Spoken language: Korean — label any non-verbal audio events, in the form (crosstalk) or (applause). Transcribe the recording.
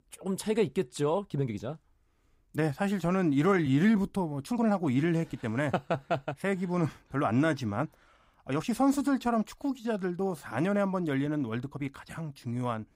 조금 차이가 있겠죠? 김현규 기자. 네, 사실 저는 1월 1일부터 출근을 하고 일을 했기 때문에 (laughs) 새해 기분은 별로 안 나지만 역시 선수들처럼 축구 기자들도 4년에 한번 열리는 월드컵이 가장 중요한